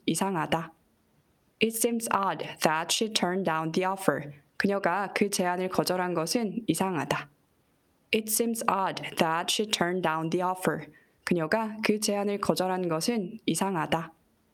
이상하다. It seems odd that she turned down the offer. 그녀가 그 제안을 거절한 것은 이상하다. It seems odd that she turned down the offer. 그녀가 그 제안을 거절한 것은 이상하다.